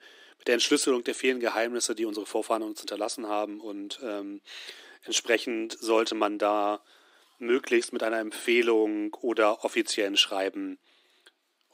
mit der Entschlüsselung der vielen Geheimnisse, die unsere Vorfahren uns hinterlassen haben und ähm, Entsprechend sollte man da möglichst mit einer Empfehlung oder offiziellen Schreiben